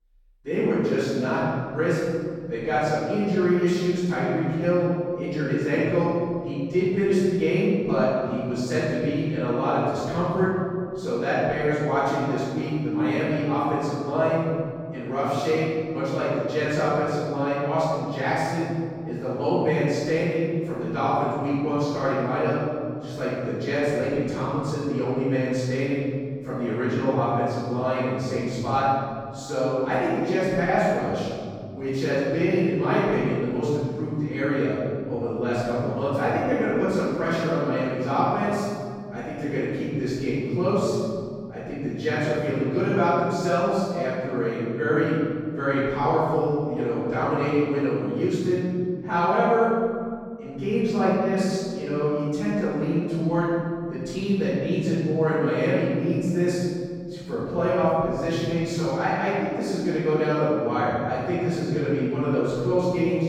They were just not crisp. They got some injury issues. Tyreek Hill injured his ankle. He did finish the game, but he was said to be in a lot of discomfort. So that bears watching this week. The Miami offensive line in rough shape, much like the Jets' offensive line. Austin Jackson is the lone man standing from the Dolphins' week one starting lineup just like with the jets lake and tomlinson the only man standing from the original offensive line in the same spot so i think the jets pass rush which has been in my opinion the most improved area over the last couple of months i think they're going to put some pressure on miami's offense i think they're going to keep this game close i think the jets are feeling good about themselves after a very very powerful you know dominating win over houston however in games like this, you know, you tend to lean toward the team that needs it more, and Miami needs this for playoff positioning. So I, I think this is going to go down to the wire. I think this is going to be one of those close games